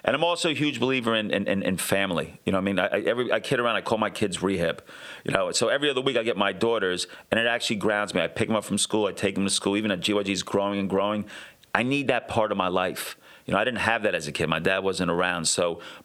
and i'm also a huge believer in, in, in, in family you know what i mean I, I, every, I kid around i call my kids rehab you know so every other week i get my daughters and it actually grounds me i pick them up from school i take them to school even at is growing and growing i need that part of my life. you know, i didn't have that as a kid. my dad wasn't around. so